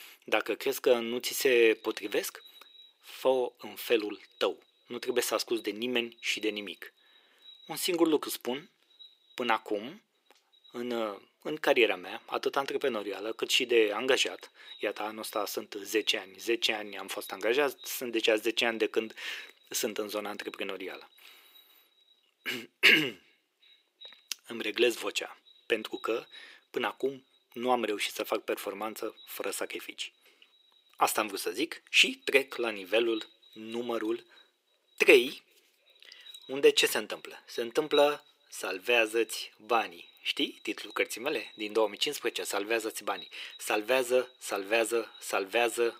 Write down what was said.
dacă crezi că nu ți se potrivesc? Fo în felul tău. Nu trebuie să asculti de nimeni și de nimic. Un singur lucru spun până acum în, în, cariera mea, atât antreprenorială cât și de angajat. Iată, anul ăsta sunt 10 ani, 10 ani am fost angajat, sunt deja 10 ani de când sunt în zona antreprenorială. Îmi reglez vocea, pentru că până acum nu am reușit să fac performanță fără sacrificii. Asta am vrut să zic și trec la nivelul numărul 3, unde ce se întâmplă? Se întâmplă salvează-ți banii știi titlul cărții mele din 2015 salvează-ți banii salvează, salvează, salvează